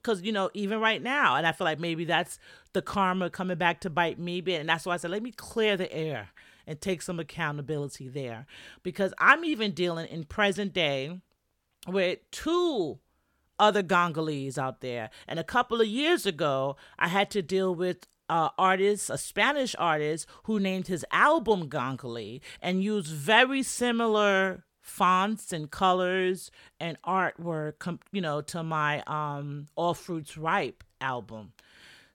you know, even right now, and I feel like maybe that's the karma coming back to bite me a bit. And that's why I said, Let me clear the air and take some accountability there. Because I'm even dealing in present day with two other gongoles out there. And a couple of years ago, I had to deal with a uh, artist a spanish artist who named his album Gonkoli and used very similar fonts and colors and artwork you know to my um All Fruits Ripe album